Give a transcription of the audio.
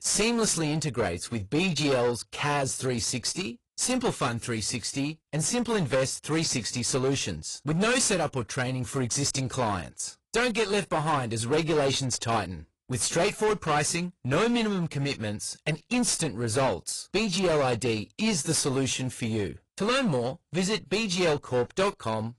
seamlessly integrates with BGL's CAS 360. Simple Fund 360 and Simple Invest 360 Solutions with no setup or training for existing clients. Don't get left behind as regulations tighten. With straightforward pricing, no minimum commitments, and instant results, BGLID is the solution for you. To learn more, visit BGLcorp.com